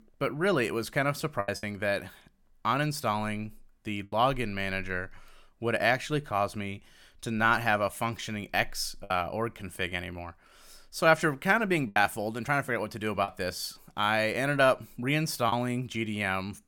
but really it was kind of surprising that uninstalling the login manager would actually cause me to not have a functioning xorg uh, config anymore. So after kind of being baffled and trying to figure out what to do about this, I ended up reinstalling gdm